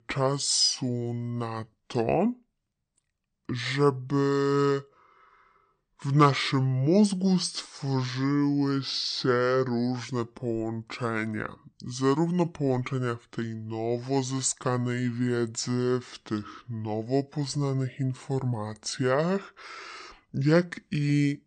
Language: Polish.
czasu na to, żeby w naszym mózgu stworzyły się różne połączenia, zarówno połączenia w tej nowo zyskanej wiedzy, w tych nowo poznanych informacjach, jak i